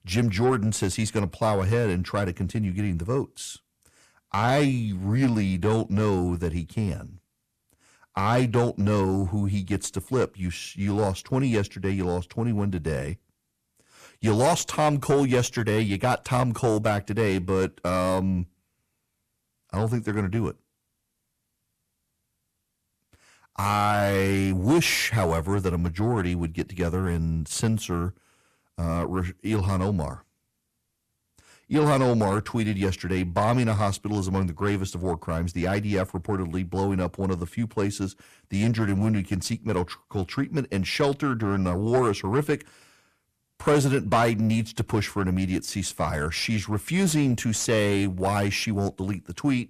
Jim Jordan says he's going to plow ahead and try to continue getting the votes. I really don't know that he can. I don't know who he gets to flip. You you lost twenty yesterday. You lost twenty one today. You lost Tom Cole yesterday. You got Tom Cole back today. But um, I don't think they're going to do it. I wish, however, that a majority would get together and censor uh, Ilhan Omar. Ilhan Omar tweeted yesterday bombing a hospital is among the gravest of war crimes. The IDF reportedly blowing up one of the few places the injured and wounded can seek medical treatment and shelter during a war is horrific. President Biden needs to push for an immediate ceasefire. She's refusing to say why she won't delete the tweet